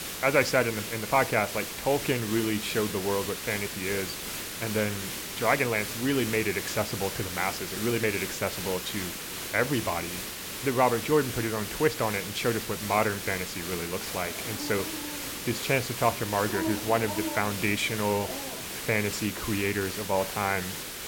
As I said in the in the podcast, like Tolkien really showed the world what fantasy is and then dragonlance really made it accessible to the masses it really made it accessible to everybody that robert jordan put his own twist on it and showed us what modern fantasy really looks like and so this chance to talk to margaret who's one of the foundational fantasy creators of all time